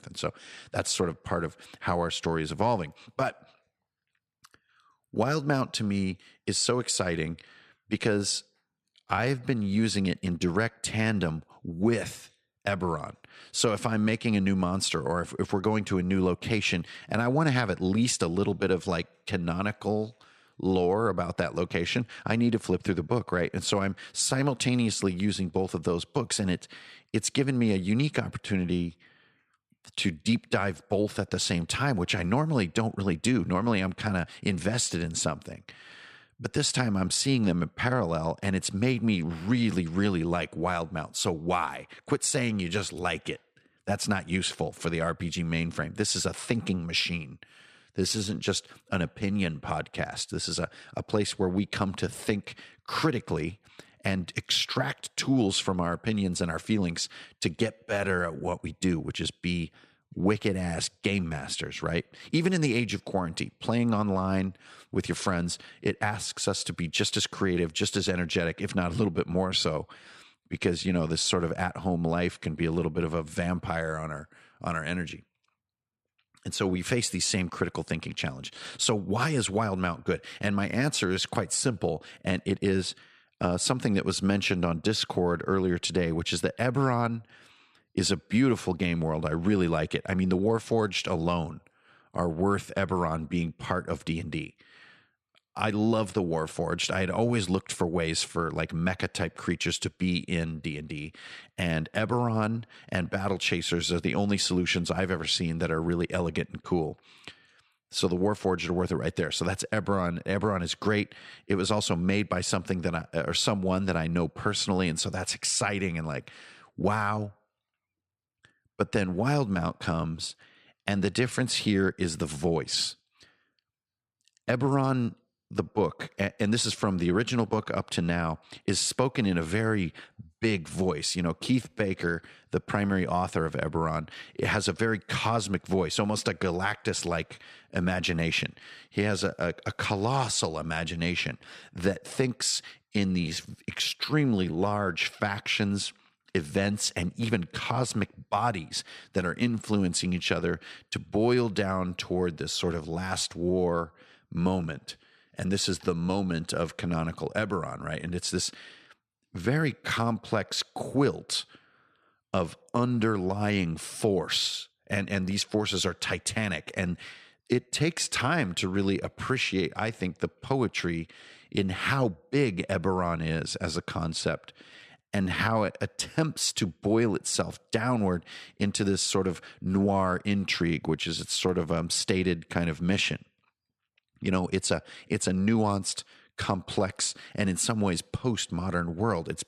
and so that's sort of part of how our story is evolving. But Wildmount to me is so exciting because I've been using it in direct tandem with Eberron. So if I'm making a new monster or if, if we're going to a new location and I want to have at least a little bit of like canonical. Lore about that location, I need to flip through the book, right? And so I'm simultaneously using both of those books, and it's it's given me a unique opportunity to deep dive both at the same time, which I normally don't really do. Normally I'm kind of invested in something. But this time I'm seeing them in parallel, and it's made me really, really like Wild Mount. So why? Quit saying you just like it. That's not useful for the RPG mainframe. This is a thinking machine this isn't just an opinion podcast this is a, a place where we come to think critically and extract tools from our opinions and our feelings to get better at what we do which is be wicked ass game masters right even in the age of quarantine playing online with your friends it asks us to be just as creative just as energetic if not a little bit more so because you know this sort of at home life can be a little bit of a vampire on our on our energy and so we face these same critical thinking challenge. So why is Wildmount good? And my answer is quite simple. And it is uh, something that was mentioned on Discord earlier today, which is that Eberron is a beautiful game world. I really like it. I mean, the Warforged alone are worth Eberron being part of D&D. I love the Warforged. I had always looked for ways for like mecha type creatures to be in D anD D, and Eberron and Battle Chasers are the only solutions I've ever seen that are really elegant and cool. So the Warforged are worth it right there. So that's Eberron. Eberron is great. It was also made by something that I, or someone that I know personally, and so that's exciting and like wow. But then Wildmount comes, and the difference here is the voice, Eberron. The book, and this is from the original book up to now, is spoken in a very big voice. You know, Keith Baker, the primary author of Eberon, has a very cosmic voice, almost a galactus-like imagination. He has a, a, a colossal imagination that thinks in these extremely large factions, events and even cosmic bodies that are influencing each other to boil down toward this sort of last war moment. And this is the moment of canonical Eberron, right? And it's this very complex quilt of underlying force. And, and these forces are titanic. And it takes time to really appreciate, I think, the poetry in how big Eberron is as a concept and how it attempts to boil itself downward into this sort of noir intrigue, which is its sort of um, stated kind of mission you know it's a it's a nuanced complex and in some ways postmodern world it's